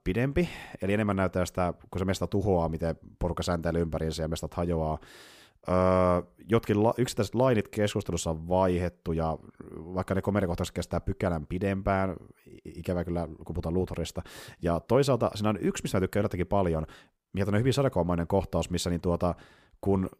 pidempi, eli enemmän näyttää sitä, kun se mesta tuhoaa, miten porukka sääntää ympäriinsä ja mestat hajoaa. Öö, jotkin la- yksittäiset lainit keskustelussa on vaihettu, ja vaikka ne komerikohtaisesti kestää pykälän pidempään, ikävä kyllä, kun puhutaan Luthorista. Ja toisaalta siinä on yksi, missä tykkään paljon, mikä on hyvin sadakoomainen kohtaus, missä niin tuota, kun